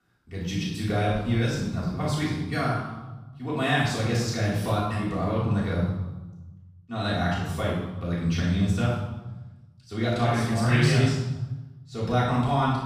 a jiu-jitsu guy he is. And I was like, oh, sweet. He's like, yeah, he whipped my ass. So I guess this guy had fought Eddie Bravo in like a, not like actual fight, but like in training and stuff. So we got talking like, to sparring, conspiracies. Yeah. So Black Ron Pond,